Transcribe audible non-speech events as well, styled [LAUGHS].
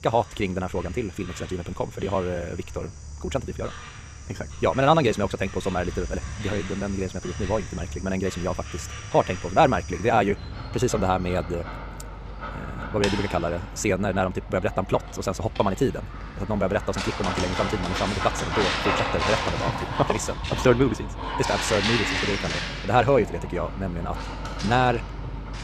hat kring den här frågan till filmmixen.yml.com, för det har eh, Viktor godkänt att vi får göra. Exakt. Ja, men en annan grej som jag också har tänkt på som är lite, eller det har ju, den, den grejen som jag tog upp nu var ju inte märklig, men en grej som jag faktiskt har tänkt på som är märklig, det är ju precis som det här med, eh, vad är det du brukar kalla det, scener när de typ börjar berätta en plott och sen så hoppar man i tiden, så alltså att någon börjar berätta och sen klipper man till längre fram i tiden när man är framme vid platsen och då fortsätter berättandet av typ, premissen. [LAUGHS] Absurd movie scenes. Just det, absurd movies, det är det du kallar det. Och det här hör ju till det tycker jag, nämligen att när